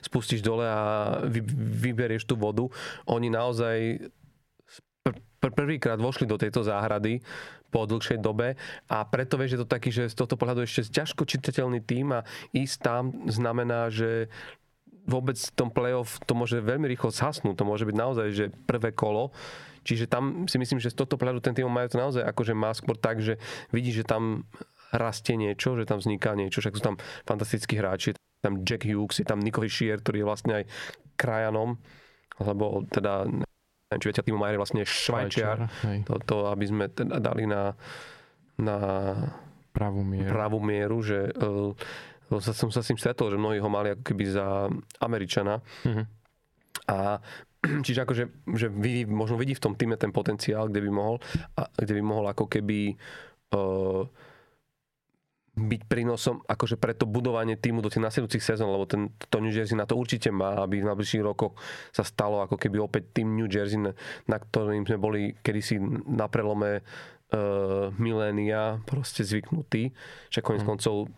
spustíš dole a vy, vyberieš tú vodu. Oni naozaj pr- pr- pr- prvýkrát vošli do tejto záhrady po dlhšej dobe a preto vieš, že to taký že z tohto pohľadu ešte ťažko čitateľný tým a ísť tam znamená, že vôbec tom play-off to môže veľmi rýchlo zhasnúť. To môže byť naozaj, že prvé kolo, Čiže tam si myslím, že z tohto pohľadu ten tým majú to naozaj ako, že má skôr tak, že vidí, že tam rastie niečo, že tam vzniká niečo, však sú tam fantastickí hráči, je tam Jack Hughes, je tam Nico Šier, ktorý je vlastne aj krajanom, alebo teda, neviem, či viete, Timo Majer je vlastne švajčiar, švajčiar to, aby sme teda dali na, na pravú, mieru. pravú mieru, že uh, som sa s tým stretol, že mnohí ho mali ako keby za Američana, mhm. A Čiže akože, že vidí, možno vidí v tom týme ten potenciál, kde by mohol, a kde by mohol ako keby uh, byť prínosom akože pre to budovanie týmu do tých nasledujúcich sezón, sezon, lebo ten, to New Jersey na to určite má, aby v najbližších rokoch sa stalo ako keby opäť tým New Jersey, na ktorým sme boli kedysi na prelome uh, milénia proste zvyknutí, že konec mm. koncov